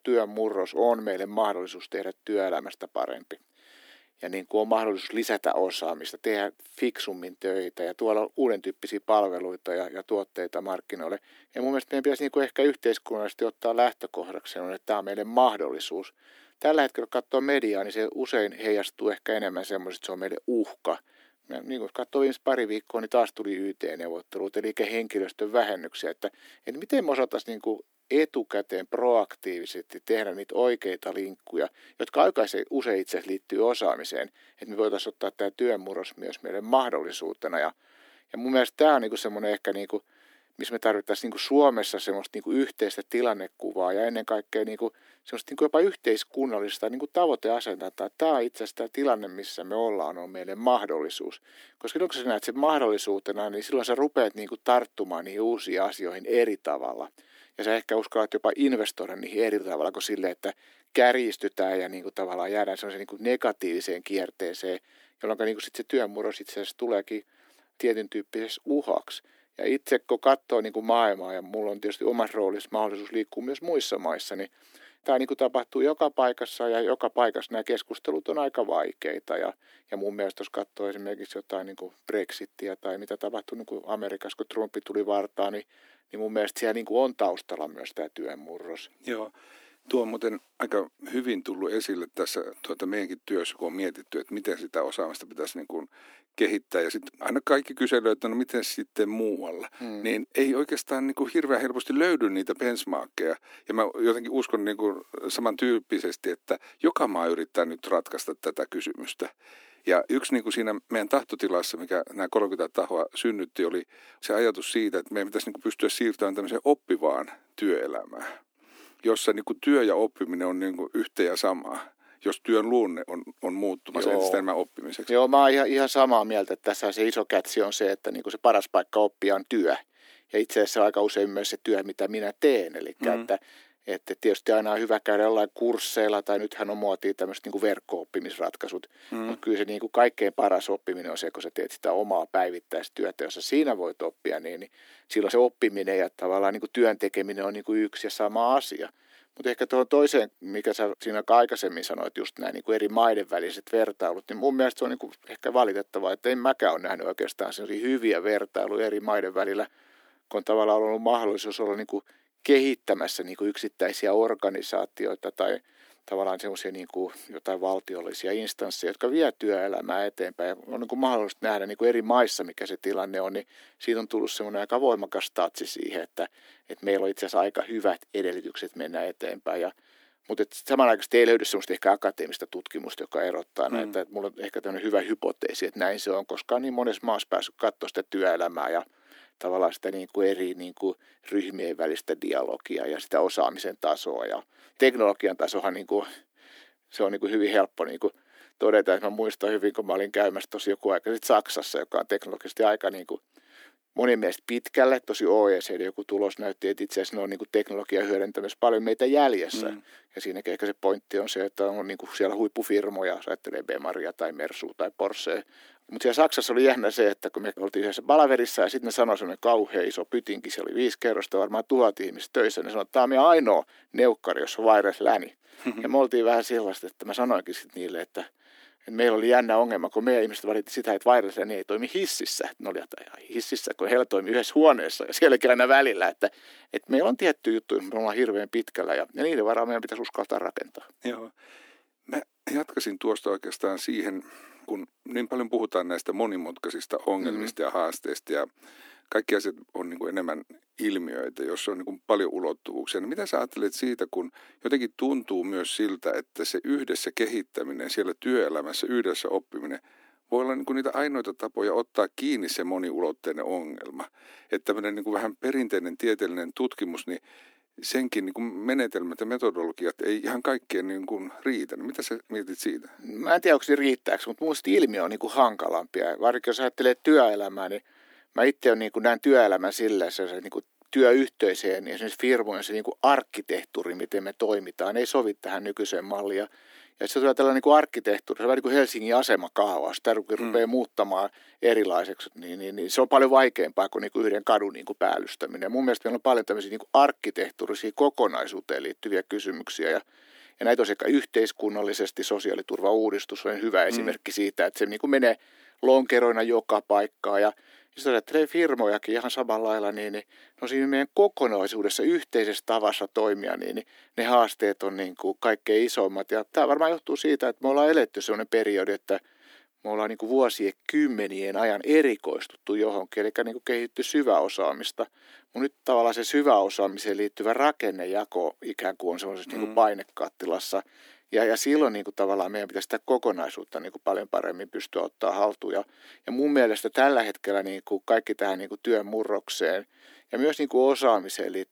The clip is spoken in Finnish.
työn murros on meille mahdollisuus tehdä työelämästä parempi ja niin kuin on mahdollisuus lisätä osaamista, tehdä fiksummin töitä, ja tuolla on uuden tyyppisiä palveluita ja, ja tuotteita markkinoille. Mielestäni meidän pitäisi niin kuin ehkä yhteiskunnallisesti ottaa lähtökohdaksi on että tämä on meille mahdollisuus. Tällä hetkellä, kun katsoo mediaa, niin se usein heijastuu ehkä enemmän semmoiset, että se on meille uhka. Niin Katsotaan viimeisen pari viikkoa, niin taas tuli YT-neuvottelut, eli henkilöstön vähennyksiä, että, että miten me osataan niin – etukäteen proaktiivisesti tehdä niitä oikeita linkkuja, jotka aika usein itse liittyy osaamiseen. Että me voitaisiin ottaa tämä työn myös meidän mahdollisuutena. Ja, ja mun mielestä tämä on niin kuin semmoinen ehkä, niin kuin, missä me tarvittaisiin niin kuin Suomessa semmoista niin yhteistä tilannekuvaa – ja ennen kaikkea niin semmoista niin jopa yhteiskunnallista niin tavoiteasentaa, että tämä on itse asiassa tämä tilanne, missä me ollaan, on meidän mahdollisuus. Koska kun, kun sä näet sen mahdollisuutena, niin silloin sä rupeat niin kuin tarttumaan niihin uusiin asioihin eri tavalla – ja sä ehkä uskallat jopa investoida niihin eri tavalla kuin sille, että kärjistytään ja niin kuin tavallaan jäädään sellaiseen niin negatiiviseen kierteeseen, jolloin niin kuin sit se työmurros itse asiassa tuleekin tietyn tyyppisessä uhaksi. Ja itse kun katsoo niin maailmaa, ja mulla on tietysti omassa roolissa mahdollisuus liikkua myös muissa maissa, niin tämä niin kuin tapahtuu joka paikassa, ja joka paikassa nämä keskustelut on aika vaikeita. Ja, ja mun mielestä jos katsoo esimerkiksi jotain niin kuin Brexitia, tai mitä tapahtui niin kuin Amerikassa, kun Trumpi tuli vartaan, niin niin mun mielestä siellä niinku on taustalla myös tämä työn murros. Joo. Tuo on muuten aika hyvin tullut esille tässä tuota meidänkin työssä, kun on mietitty, että miten sitä osaamista pitäisi niinku kehittää. Ja sitten aina kaikki kyselyt että no miten sitten muualla. Hmm. Niin ei oikeastaan niinku hirveän helposti löydy niitä pensmaakkeja. Ja mä jotenkin uskon niinku samantyyppisesti, että joka maa yrittää nyt ratkaista tätä kysymystä. Ja yksi niin kuin siinä meidän tahtotilassa, mikä nämä 30 tahoa synnytti, oli se ajatus siitä, että meidän pitäisi niin kuin pystyä siirtämään tämmöiseen oppivaan työelämään, jossa niin kuin työ ja oppiminen on niin kuin yhtä ja samaa, jos työn luonne on, on muuttumassa Joo. entistä enemmän oppimiseksi. Joo, mä oon ihan, ihan samaa mieltä, että tässä se iso kätsi on se, että niin kuin se paras paikka oppia on työ. Ja itse asiassa aika usein myös se työ, mitä minä teen, eli mm. että – että tietysti aina on hyvä käydä jollain kursseilla, tai nythän on muotia tämmöiset niin kuin verkko-oppimisratkaisut. Mm. Mutta kyllä se niin kuin kaikkein paras oppiminen on se, kun sä teet sitä omaa päivittäistä työtä, jossa siinä voit oppia, niin, niin silloin se oppiminen ja tavallaan niin kuin työn tekeminen on niin kuin yksi ja sama asia. Mutta ehkä tuohon toiseen, mikä sä siinä aikaisemmin sanoit, just nämä niin kuin eri maiden väliset vertailut, niin mun mielestä se on niin kuin ehkä valitettavaa, että en mäkään ole nähnyt oikeastaan sellaisia hyviä vertailuja eri maiden välillä, kun on tavallaan ollut mahdollisuus olla niin kuin kehittämässä niin kuin yksittäisiä organisaatioita tai tavallaan semmoisia niin jotain valtiollisia instansseja, jotka vie työelämää eteenpäin. Ja on niin mahdollista nähdä niin kuin eri maissa, mikä se tilanne on, niin siitä on tullut semmoinen aika voimakas tatsi siihen, että, että meillä on itse asiassa aika hyvät edellytykset mennä eteenpäin. Ja, mutta et samanaikaisesti ei löydy semmoista ehkä akateemista tutkimusta, joka erottaa näitä. Mm. Mulla on ehkä tämmöinen hyvä hypoteesi, että näin se on, koska niin monessa maassa päässyt katsoa sitä työelämää ja tavallaan sitä niin kuin eri niin kuin ryhmien välistä dialogia ja sitä osaamisen tasoa. Ja teknologian tasohan niin kuin, se on niin kuin hyvin helppo niin kuin todeta. Mä muistan hyvin, kun mä olin käymässä tosi joku aika sitten Saksassa, joka on teknologisesti aika niin kuin pitkälle. Tosi OECD joku tulos näytti, että itse asiassa ne on niin kuin paljon meitä jäljessä. Mm. Ja siinäkin ehkä se pointti on se, että on niin kuin siellä huippufirmoja, ajattelee Bemaria tai Mersu tai Porsche, mutta siellä Saksassa oli jännä se, että kun me oltiin yhdessä balaverissa ja sitten ne sanoivat semmoinen kauhean iso pytinki, se oli viisi kerrosta, varmaan tuhat ihmistä töissä. Ne sanoivat, että tämä on ainoa neukkari, jossa vaires läni. Ja me oltiin vähän sellaista, että mä sanoinkin sitten niille, että, että... meillä oli jännä ongelma, kun me ihmiset valitti sitä, että läni ei toimi hississä. ne oli hississä, kun heillä toimi yhdessä huoneessa ja sielläkin aina välillä. Että, että meillä on tietty juttu, me ollaan hirveän pitkällä ja, niillä niiden varaa meidän pitäisi uskaltaa rakentaa. Joo. Mä jatkasin tuosta oikeastaan siihen, kun niin paljon puhutaan näistä monimutkaisista ongelmista mm-hmm. ja haasteista ja kaikki asiat on niin kuin enemmän ilmiöitä, jossa on niin kuin paljon ulottuvuuksia, niin mitä sä ajattelet siitä, kun jotenkin tuntuu myös siltä, että se yhdessä kehittäminen siellä työelämässä, yhdessä oppiminen, voi olla niin kuin niitä ainoita tapoja ottaa kiinni se moniulotteinen ongelma, että tämmöinen niin kuin vähän perinteinen tieteellinen tutkimus, niin senkin niin menetelmät ja metodologiat ei ihan kaikkien niin riitä. Mitä sinä mietit siitä? Mä en tiedä, onko se riittääkö, mutta mun ilmiö on hankalampi. Niin hankalampia. Varsinkin jos ajattelee työelämää, niin mä itse on niin kuin näin työelämän sillä se on työyhteiseen, esimerkiksi firmojen se niin arkkitehtuuri, miten me toimitaan, ei sovi tähän nykyiseen malliin. Ja se tulee tällainen niin kuin arkkitehtuuri, se on vähän niin kuin Helsingin asema kahvaus. sitä tämä mm. rupeaa muuttamaan erilaiseksi, niin, niin, niin, se on paljon vaikeampaa kuin, niin kuin yhden kadun niin kuin päällystäminen. Ja mun mielestä meillä on paljon tämmöisiä niin kuin arkkitehtuurisia kokonaisuuteen liittyviä kysymyksiä ja, ja näitä on sekä yhteiskunnallisesti sosiaaliturvauudistus on hyvä mm. esimerkki siitä, että se niin kuin menee lonkeroina joka paikkaan. Ja jos ajattelee firmojakin ihan samalla lailla, niin no siinä meidän kokonaisuudessa yhteisessä tavassa toimia, niin ne haasteet on niin kuin kaikkein isommat. Ja tämä varmaan johtuu siitä, että me ollaan eletty sellainen periodi, että me ollaan niin kuin vuosien kymmenien ajan erikoistuttu johonkin, eli niin kehittyy kehitty syväosaamista. Mutta nyt tavallaan se syväosaamiseen liittyvä rakenne jako ikään kuin on semmoisessa mm. painekattilassa. Ja, ja silloin niin kuin, tavallaan meidän pitäisi sitä kokonaisuutta niin kuin, paljon paremmin pystyä ottaa haltuun. Ja, ja mun mielestä tällä hetkellä niin kuin, kaikki tähän niin kuin, työn murrokseen ja myös niin kuin, osaamiseen